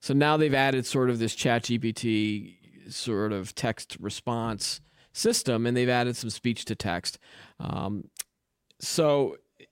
so now they've added sort of this chat GPT sort of text response system, and they've added some speech to text. Um, so,